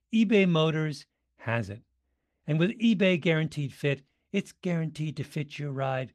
eBay Motors has it. And with eBay Guaranteed Fit, it's guaranteed to fit your ride